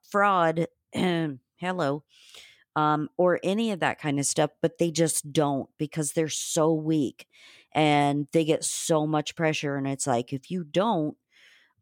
fraud hello um or any of that kind of stuff but they just don't because they're so weak and they get so much pressure and it's like if you don't